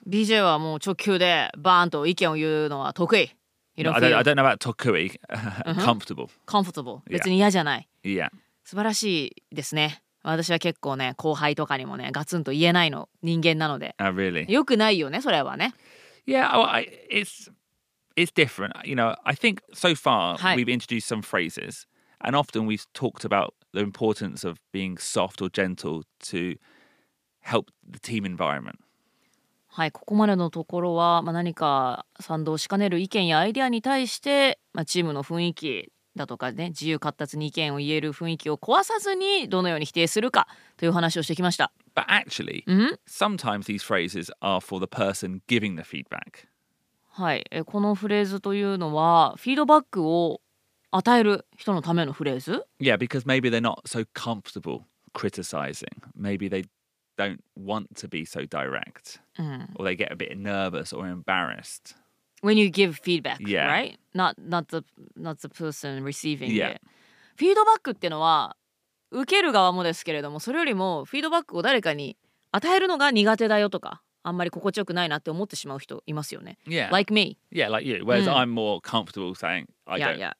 BJ はもう直球でバーンと意見を言うのは得意 you know no, I, don't, I don't know about 得意 、uh-huh. Comfortable Comfortable、yeah. 別に嫌じゃないいや。Yeah. 素晴らしいですね私は結構ねね後輩ととかにも、ね、ガツンと言えないのの人間なので、ah, really? 良くなでよよくいねねそれはここまでのところは、まあ、何か賛同しかねる意見やアイディアに対して、まあ、チームの雰囲気だとかね、自由活発に意見を言える雰囲気を壊さずにどのように否定するかという話をしてきました。はい。このフレーズというのはフィードバックを与える人のためのフレーズ Yeah, because maybe they're not so comfortable criticizing. Maybe they don't want to be so direct,、mm-hmm. or they get a bit nervous or embarrassed. フィードバックっていうのは受ける側もですけれどもそれよりもフィードバックを誰かに与えるのが苦手だよとか。てしまうと、何か言うと、何か言うと、何か言うと、何か言うと、何か言うと